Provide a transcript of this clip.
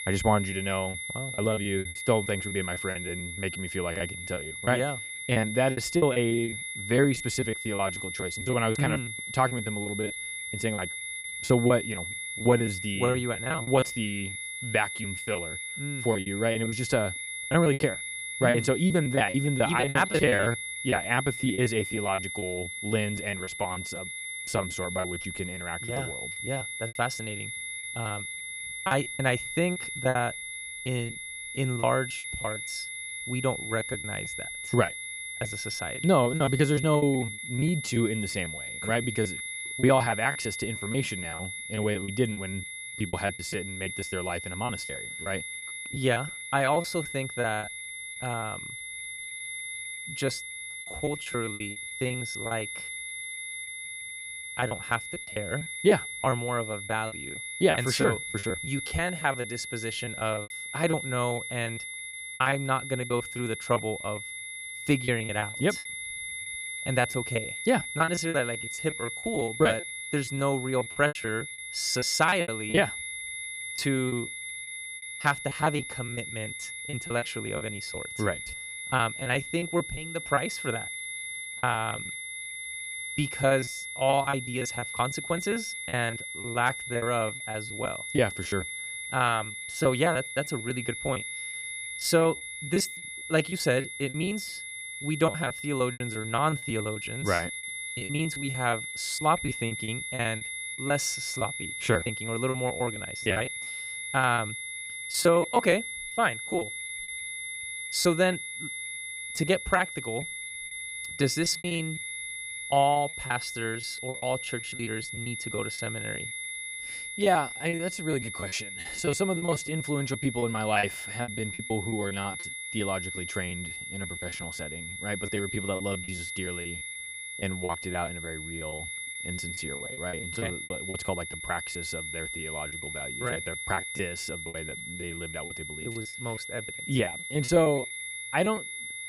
I just wanted you to know, wow. I love you. Still, thanks for being my friend and making me feel like I can tell you. Right. Yeah, And that is still a very specific theological choice. And so, when I was kind mm. of talking with him a little bit and saying, like, so what, you know, what is the where are you at now? What's the vacuum filler mm. for you? Right. And it was just a I don't really care. Right. Mm. And so, even that, even the even I don't apathy. care. Yeah. Apathy is a theological lens and response of some sort by which you can interact yeah. with the world. Yeah. That's fascinating. Um, I and I think that in in large parts we don't recognize that right as a society. No, no, because there's no need to in the same way, right? Because we all have access to information now in a way that we didn't when people had to sit and make this their life in a monastery, right? Yeah, I also think that um, just culturally, things like I don't have to care, yeah, are more of a value. Yeah, and for so sure. For sure. You can have a disposition of, I don't know, and I'm not gonna go through the trouble of figuring it out. Yep. And that's okay. Yeah. Not necessarily like it's hip or cool, but right. there's no real pressure societally yeah. to have to have a commitment intellectually of any sort. Right. Um, and I think we're paying the price for that. Um because all ideas have consequences and lack thereof as well. Yeah, for sure. Um, so, yeah, that's, that's a really good point. So, this, like you said, it means we don't have theologians or non theologians. Right. It means we have sloppy thinking and less sloppy sure. thinking or a little more organized, yeah. right? Um, so, okay, fine, cool. So, then to get practical, does this mean. All pastors or all church leaders need to go to seminary? Yeah, I, that's a really good question. So, some of the most influential people in my life have been people who are not theologically trained in a professional setting, right? But they were people that loved Jesus dearly and walked it out in a very real and sincere way, right? And okay. so, what's called like the praxis of their theological values, right? right? The practice of the way that they lived out what they believed. It was most evident. Yeah. And so, I don't.